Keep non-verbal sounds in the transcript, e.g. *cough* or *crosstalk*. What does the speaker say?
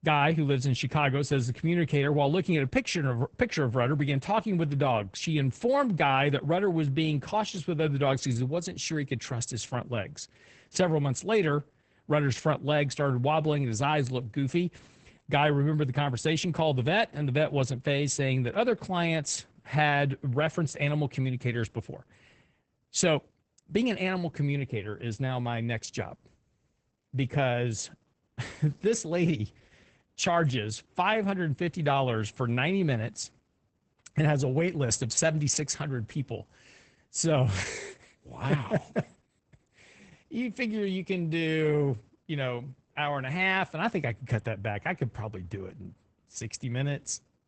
Guy, who lives in Chicago, says the communicator, while looking at a picture of, picture of Rudder, began talking with the dog. She informed Guy that Rudder was being cautious with other dogs because he wasn't sure he could trust his front legs. Several months later, Rudder's front legs started wobbling and his eyes looked goofy. Guy remembered the conversation, called the vet, and the vet wasn't phased, saying that other clients had referenced animal communicators before. So being an animal communicator is now my next job because this lady charges550 dollars for 90 minutes and has a wait list of 7600 people so wow *laughs* you figure you can do you know hour and a half and I think I could cut that back I could probably do it in 60 minutes